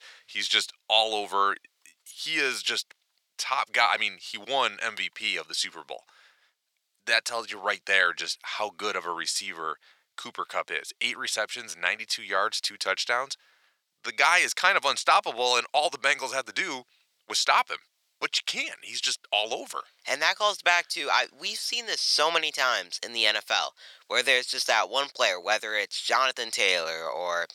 He's just all over. He is just top guy. I mean, he won MVP of the Super Bowl. That tells you right there just how good of a receiver Cooper Cup is. Eight receptions, 92 yards, two touchdowns. The guy is kind of unstoppable, and all the Bengals had to do was stop him. But you can. He's just all over. And that calls back to I. We've seen this so many times in the NFL, where there's just that one player, whether it's Jonathan Taylor or,